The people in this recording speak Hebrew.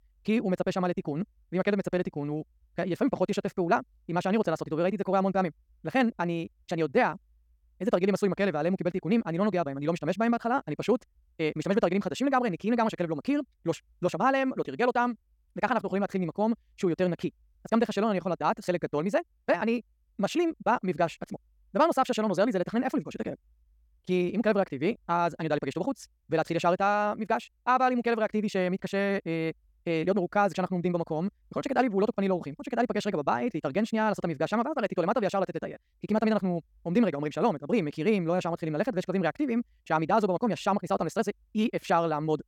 כי הוא מצפה שמה לתיקון, ואם הכלב מצפה לתיקון, הוא לפעמים פחות ישתף יש פעולה עם מה שאני רוצה לעשות איתו, וראיתי את זה קורה המון פעמים. לכן, אני, כשאני יודע... איזה תרגילים עשו עם הכלב ועליהם הוא קיבל טייקונים, אני לא נוגע בהם, אני לא משתמש בהם בהתחלה, אני פשוט אה, משתמש בתרגילים חדשים לגמרי, נקיים לגמרי, שכלב לא מכיר, לא, לא שמע עליהם, לא תרגל אותם, וככה אנחנו יכולים להתחיל ממקום שהוא יותר נקי. אז גם דרך השאלון אני יכול לדעת, חלק גדול מזה, ואני משלים במפגש עצמו. דבר נוסף שהשאלון עוזר לי זה לתכנן איפה לפגוש את הכלב. כי אם הוא כלב ריאקטיבי, אז אני יודע להיפגש איתו בחוץ ולהתחיל ישר את המפגש. אבל אם הוא כלב ריאקטיבי שמתקשה אה, אה, להיות מרוכז כשאנחנו עומדים במקום, יכול להיות שכדאי לי, והוא לא תוקפני לאורחים, יכול להיות שכדאי לי לפגש רגע בבית, להתארגן שנייה, לעשות את המפגש שם, ואז לרדת איתו למטה וישר לצאת לטייל. כי כמעט תמיד אנחנו עומדים רגע, אומרים שלום, מדברים, מכירים, לא ישר מתחילים ללכת, ויש כלבים ריאקטיביים שהעמידה הזו במקום ישר מכניסה אותם לסטרס. אי אפשר לעמוד